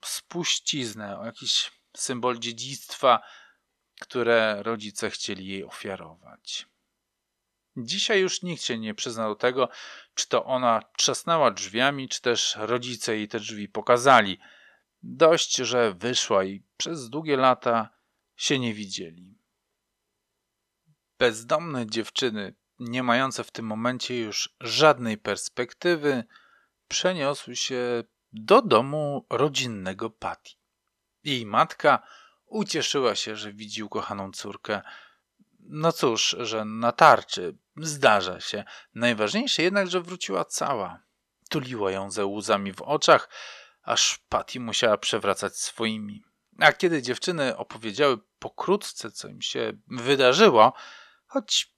spuściznę, o jakiś symbol dziedzictwa, które rodzice chcieli jej ofiarować. Dzisiaj już nikt się nie przyznał tego, czy to ona trzasnęła drzwiami, czy też rodzice jej te drzwi pokazali. Dość, że wyszła i przez długie lata się nie widzieli. Bezdomne dziewczyny, nie mające w tym momencie już żadnej perspektywy, przeniosły się. Do domu rodzinnego Pati. Jej matka ucieszyła się, że widzi ukochaną córkę. No cóż, że natarczy, zdarza się. Najważniejsze jednak, że wróciła cała. Tuliła ją ze łzami w oczach, aż Pati musiała przewracać swoimi. A kiedy dziewczyny opowiedziały pokrótce, co im się wydarzyło, choć